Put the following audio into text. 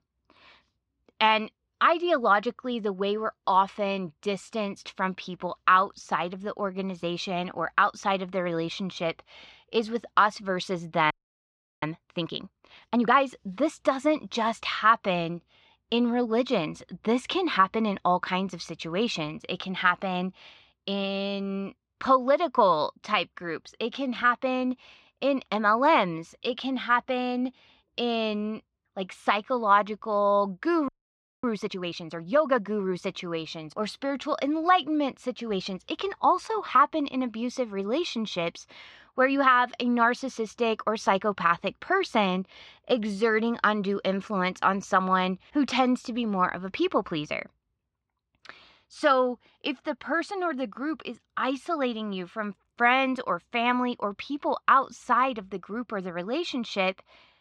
And ideologically, the way we're often distanced from people outside of the organization or outside of the relationship is with us versus them thinking. And you guys, this doesn't just happen in religions, this can happen in all kinds of situations. It can happen in Political type groups. It can happen in MLMs. It can happen in like psychological guru situations or yoga guru situations or spiritual enlightenment situations. It can also happen in abusive relationships where you have a narcissistic or psychopathic person exerting undue influence on someone who tends to be more of a people pleaser. So, if the person or the group is isolating you from friends or family or people outside of the group or the relationship